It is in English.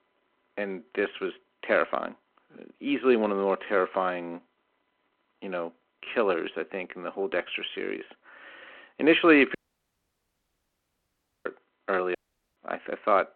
uh, and this was terrifying easily one of the more terrifying you know killers i think in the whole dexter series initially if you kurt early i, th- I thought